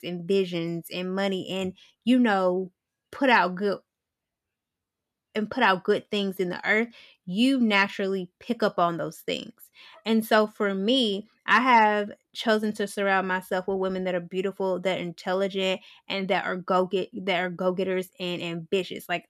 and visions and money and you know put out good and put out good things in the earth, you naturally pick up on those things. And so for me, I have chosen to surround myself with women that are beautiful, that are intelligent and that are go get that are go getters and ambitious. Like